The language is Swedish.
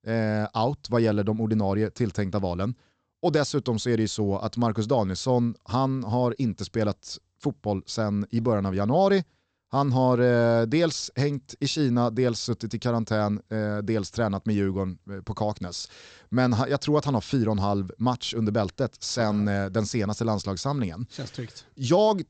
eh, out vad gäller de ordinarie tilltänkta valen. Och dessutom så är det ju så att Marcus Danielsson, han har inte spelat fotboll sedan i början av januari. Han har dels hängt i Kina, dels suttit i karantän, dels tränat med Djurgården på Kaknäs. Men jag tror att han har fyra och en halv match under bältet sen ja. den senaste landslagssamlingen. Jag